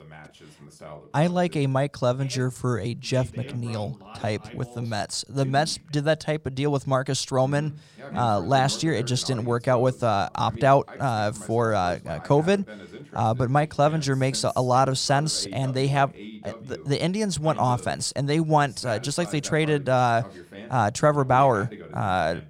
I like a Mike Clevenger for a Jeff McNeil type with the Mets. The Mets did that type of deal with Marcus Stroman uh, mm-hmm. last year. It just didn't work out with uh, opt out uh, for uh, COVID. Uh, but Mike Clevenger makes a, a lot of sense, and they have uh, the the Indians want offense, and they want uh, just like they traded uh, uh, Trevor Bauer. Uh,